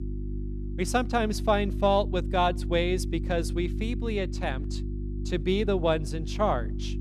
We sometimes find fault with God's ways because we feebly attempt to be the ones in charge.